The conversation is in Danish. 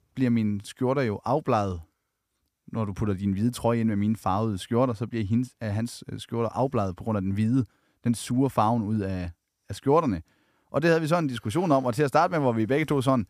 bliver min skjorter jo afbladet. Når du putter din hvide trøje ind med mine farvede skjorter, så bliver hendes, hans skjorter afbladet på grund af den hvide. Den sure farven ud af, af skjorterne. Og det havde vi så en diskussion om, og til at starte med, hvor vi begge to sådan,